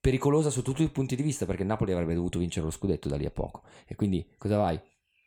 pericolosa su tutti i punti di vista perché Napoli avrebbe dovuto vincere lo scudetto da lì a poco e quindi cosa vai